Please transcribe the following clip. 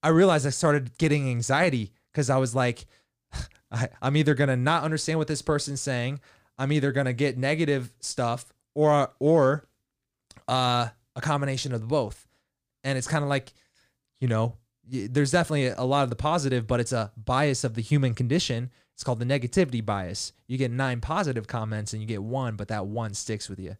I realized I started getting anxiety because I was like, I'm either gonna not understand what this person's saying, I'm either gonna get negative stuff, or or uh, a combination of the both, and it's kind of like, you know. There's definitely a lot of the positive, but it's a bias of the human condition. It's called the negativity bias. You get nine positive comments and you get one, but that one sticks with you.